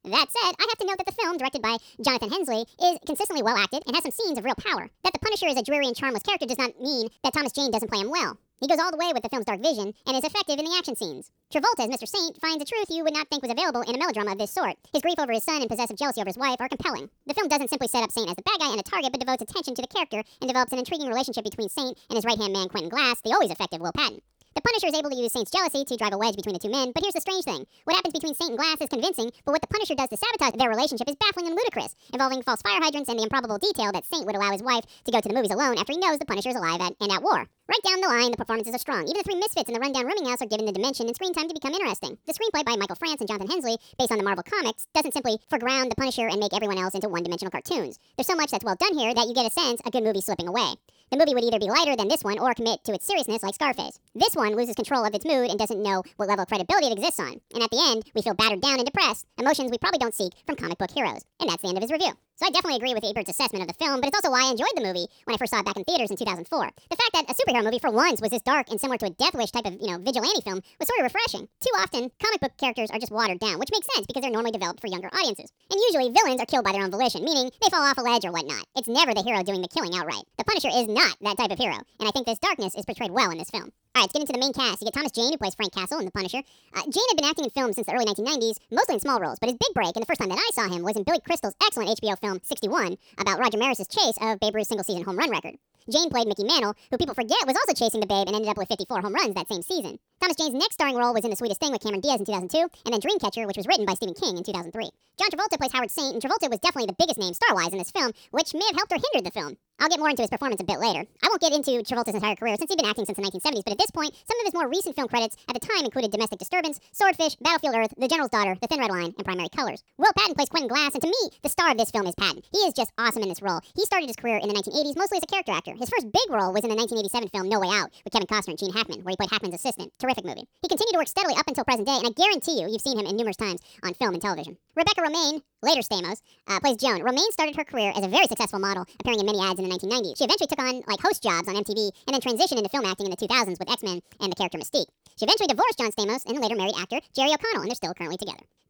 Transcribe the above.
That said, I have to note that the film, directed by Jonathan Hensley, is consistently well acted and has some scenes of real power. That The Punisher is a dreary and charmless character does not mean that Thomas Jane doesn't play him well. He goes all the way with the film's dark vision and is effective in the action scenes. Travolta, as Mr. Saint, finds a truth you would not think was available in a melodrama of this sort. His grief over his son and possessive jealousy over his wife are compelling. The film doesn't simply set up Saint as the bad guy and a target, but devotes attention to the character and develops an intriguing relationship between Saint and his right-hand man Quentin Glass, the always effective Will Patton. The Punisher is able to use Saint's jealousy to drive a wedge between the two men, but here's the strange thing. What happens between Saint and Glass is convincing, but what the Punisher does to sabotage their relationship is baffling and ludicrous, involving false fire hydrants and the improbable detail that Saint would allow his wife to go to the movies alone after he knows the Punisher is alive and at war. Right down the line, the performances are strong. Even the three misfits in the rundown rooming house are given the dimension and screen time to become interesting. The screenplay by Michael France and Jonathan Hensley, based on the Marvel comics, doesn't simply foreground the Punisher and make everyone else into one-dimensional cartoons. There's so much that's well done here that you get a sense a good movie slipping away. The movie would either be lighter than this one or commit to its seriousness like Scarface. This one loses control of its mood and doesn't know what level of credibility it exists on, and at the end we feel battered down and depressed, emotions we probably don't seek from comic book heroes, and that's the end of his review. So I definitely agree with Ebert's assessment of the film, but it's also why I enjoyed the movie when I first saw it back in theaters in 2004. The fact that a superhero movie for once was this dark and similar to a death wish type of, you know, vigilante film was sort of refreshing. Too often, comic book characters are just watered down, which makes sense because they're normally developed for younger audiences. And usually, villains are killed by their own volition, meaning they fall off a ledge or whatnot. It's never the hero doing the killing outright. The Punisher is not that type of hero, and I think this darkness is portrayed well in this film. Alright, let's get into the main cast. You get Thomas Jane, who plays Frank Castle in The Punisher. Uh, Jane had been acting in films since the early 1990s, mostly in small roles, but his big break and the first time that I saw him was in Billy Crystal's excellent HBO film 61 about Roger Maris's chase of Babe Ruth's single-season home run record. Jane played Mickey Mantle, who people forget was also chasing the Babe and ended up with 54 home runs that same season. Thomas Jane's next starring role was in The Sweetest Thing with Cameron Diaz in 2002 and then Dreamcatcher which was written by Stephen King in 2003. John Travolta plays Howard Saint and Travolta was definitely the biggest name star-wise in this film which may have helped or hindered the film. I'll get more into his performance a bit later. I won't get into Travolta's entire career since he'd been acting since the 1970s, but at this point, some of his more recent film credits at the time included Domestic Disturbance, Swordfish, Battlefield Earth, The General's Daughter, The Thin Red Line, and Primary Colors. Will Patton plays Quentin Glass, and to me, the star of this film is Patton. He is just awesome in this role. He started his career in the 1980s mostly as a character actor. His first big role was in the 1987 film No Way Out with Kevin Costner and Gene Hackman, where he played Hackman's assistant. Terrific movie. He continued to work steadily up until present day, and I guarantee you, you've seen him in numerous times on film and television. Rebecca Romaine, later Stamos, uh, plays Joan. Romaine started her career as a very successful model, appearing in many ads in the 1990s. She eventually took on like host jobs on MTV and then transitioned into film acting in the 2000s with X-Men and the character Mystique. She eventually divorced John Stamos and the later married actor Jerry O'Connell and they're still currently together